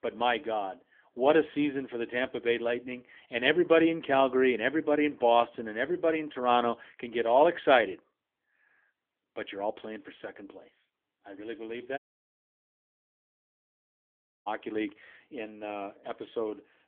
but my God, what a season for the Tampa Bay Lightning. And everybody in Calgary and everybody in Boston and everybody in Toronto can get all excited, but you're all playing for second place. I really believe that. Hockey League in uh, episode